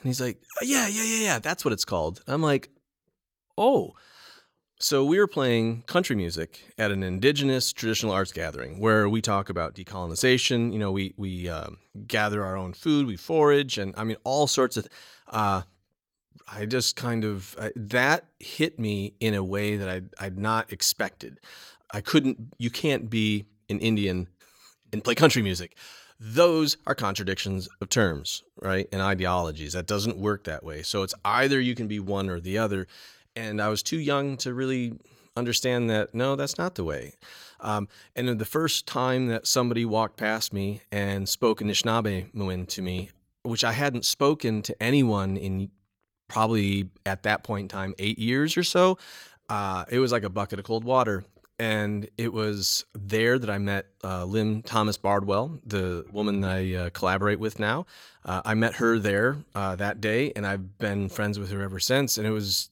And he's like, oh, yeah, yeah, yeah, yeah. That's what it's called. And I'm like, Oh, so we were playing country music at an indigenous traditional arts gathering where we talk about decolonization. You know, we, we, uh, gather our own food. We forage and I mean, all sorts of, uh, I just kind of, uh, that hit me in a way that I, I'd not expected. I couldn't, you can't be an Indian and play country music. Those are contradictions of terms, right? And ideologies. That doesn't work that way. So it's either you can be one or the other. And I was too young to really understand that, no, that's not the way. Um, and then the first time that somebody walked past me and spoke Nishnabe Muin to me, which I hadn't spoken to anyone in, Probably at that point in time, eight years or so, uh, it was like a bucket of cold water. And it was there that I met uh, Lynn Thomas Bardwell, the woman I uh, collaborate with now. Uh, I met her there uh, that day, and I've been friends with her ever since. And it was